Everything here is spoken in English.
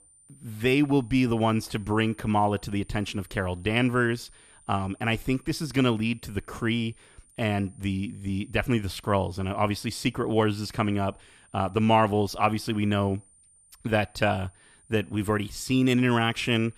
they will be the ones to bring Kamala to the attention of Carol Danvers um and I think this is going to lead to the Cree and the the definitely the Skrulls and obviously secret wars is coming up uh the marvels obviously we know that uh that we've already seen an interaction